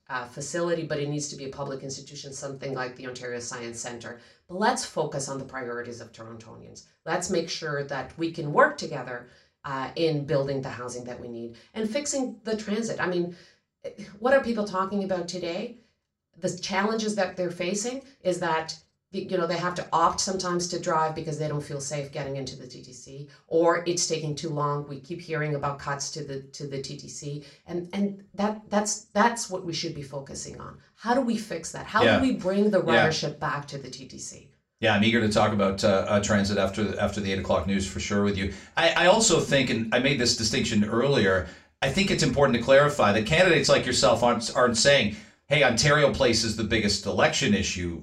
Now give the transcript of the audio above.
uh, facility, but it needs to be a public institution, something like the Ontario Science Centre. But let's focus on the priorities of Torontonians. Let's make sure that we can work together uh, in building the housing that we need and fixing the transit. I mean, what are people talking about today? The challenges that they're facing is that. You know, they have to opt sometimes to drive because they don't feel safe getting into the TTC or it's taking too long. We keep hearing about cuts to the to the TTC. And, and that that's that's what we should be focusing on. How do we fix that? How yeah. do we bring the ridership yeah. back to the TTC? Yeah, I'm eager to talk about uh, uh, transit after the, after the eight o'clock news for sure with you. I, I also think and I made this distinction earlier. I think it's important to clarify that candidates like yourself aren't aren't saying, Hey, Ontario Place is the biggest election issue.